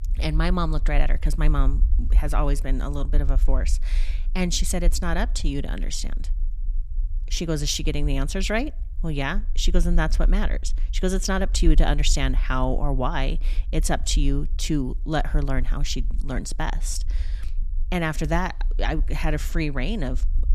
And my mom looked right at her because my mom has always been a little bit of a force. And she said, It's not up to you to understand. She goes, Is she getting the answers right? Well, yeah. She goes, And that's what matters. She goes, It's not up to you to understand how or why. It's up to you to let her learn how she learns best and after that i had a free reign of